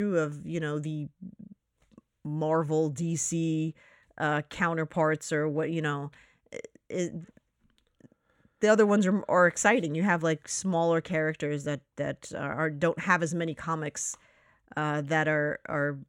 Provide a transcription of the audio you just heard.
of you know the marvel dc uh, counterparts or what you know it, it, the other ones are exciting. You have like smaller characters that, that are don't have as many comics uh, that are are